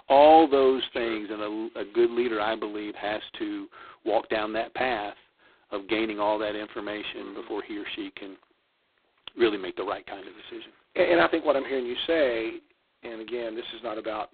All those things, sure. and a, a good leader, I believe, has to walk down that path of gaining all that information mm-hmm. before he or she can. Really make the right kind of decision, and I think what I'm hearing you say, and again, this is not about